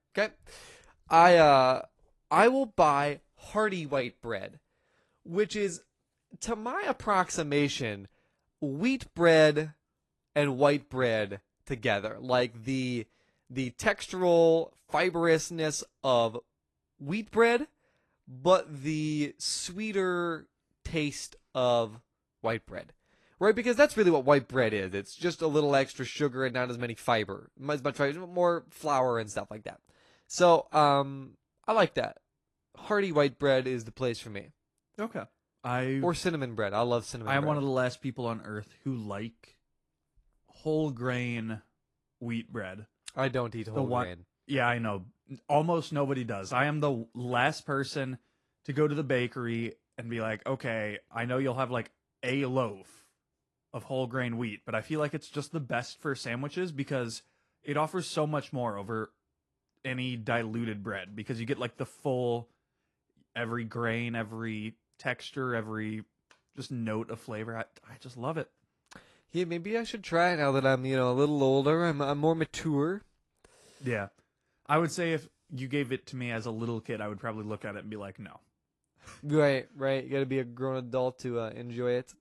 okay i uh i will buy hearty white bread which is to my approximation wheat bread and white bread together like the the textural fibrousness of wheat bread, but the sweeter taste of white bread, right? Because that's really what white bread is—it's just a little extra sugar and not as many fiber, Might as much fiber, more flour and stuff like that. So um, I like that hearty white bread is the place for me. Okay, I or cinnamon bread—I love cinnamon. I am one of the last people on earth who like whole grain wheat bread. I don't eat whole the grain. One, yeah, I know. Almost nobody does. I am the last person to go to the bakery and be like, okay, I know you'll have like a loaf of whole grain wheat, but I feel like it's just the best for sandwiches because it offers so much more over any diluted bread because you get like the full, every grain, every texture, every just note of flavor. I, I just love it. Yeah, maybe I should try now that I'm, you know, a little older. I'm, I'm more mature. Yeah. I would say if you gave it to me as a little kid, I would probably look at it and be like, no. right, right. You got to be a grown adult to uh, enjoy it.